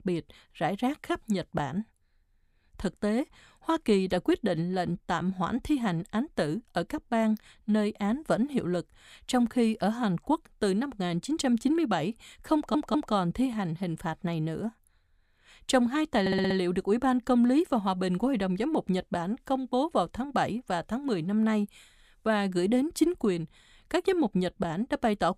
biệt rải rác khắp Nhật Bản. Thực tế, Hoa Kỳ đã quyết định lệnh tạm hoãn thi hành án tử ở các bang nơi án vẫn hiệu lực, trong khi ở Hàn Quốc từ năm 1997 không còn thi hành hình phạt này nữa trong hai tài liệu được Ủy ban Công lý và Hòa bình của Hội đồng Giám mục Nhật Bản công bố vào tháng 7 và tháng 10 năm nay và gửi đến chính quyền, các giám mục Nhật Bản đã bày tỏ